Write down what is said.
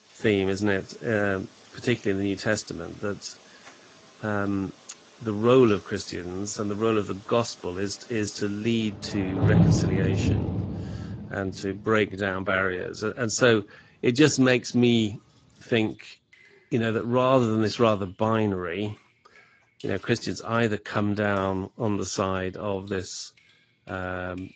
theme, isn't it? Uh, particularly in the New Testament, that. um, the role of Christians and the role of the Gospel is is to lead to reconciliation and to break down barriers, and so it just makes me think, you know, that rather than this rather binary, you know, Christians either come down on the side of this um,